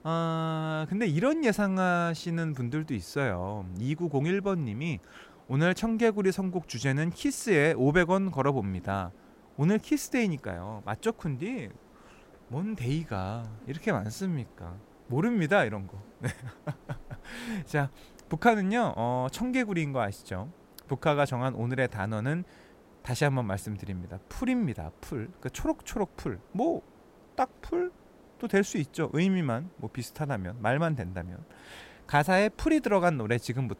아, 근데 이런 예상하시는 분들도 있어요 2901번님이 오늘 청개구리 선곡 주제는 키스에 500원 걸어봅니다 오늘 키스데이니까요 맞죠 쿤디 뭔 데이가 이렇게 많습니까 모릅니다 이런 거자 네. 북카는요 어, 청개구리인 거 아시죠? 북카가 정한 오늘의 단어는 다시 한번 말씀드립니다. 풀입니다. 풀. 그러니까 초록초록 풀. 뭐딱 풀? 또될수 있죠. 의미만 뭐 비슷하다면. 말만 된다면. 가사에 풀이 들어간 노래